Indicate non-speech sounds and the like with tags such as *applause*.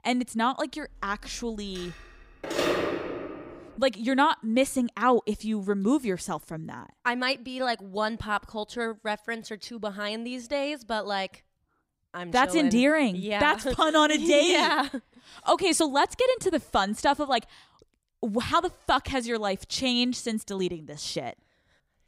and it's not like you're actually like you're not missing out if you remove yourself from that. I might be like one pop culture reference or two behind these days, but like I'm. That's chilling. endearing. Yeah, that's fun on a day. *laughs* yeah. Okay, so let's get into the fun stuff of like how the fuck has your life changed since deleting this shit?